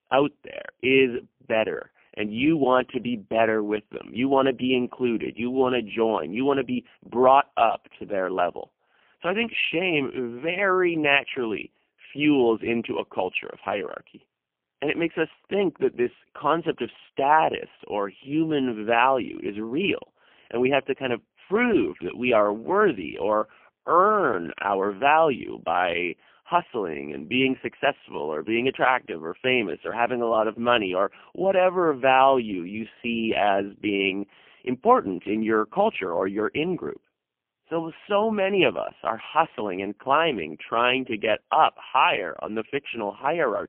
out there is better and you want to be better with them. You want to be included. You want to join. You want to be brought up to their level. So I think shame very naturally fuels into a culture of hierarchy. And it makes us think that this concept of status or human value is real. And we have to kind of prove that we are worthy or earn our value by hustling and being successful or being attractive or famous or having a lot of money or whatever value you see as being important in your culture or your in-group. So, so many of us are hustling and climbing, trying to get up higher on the fictional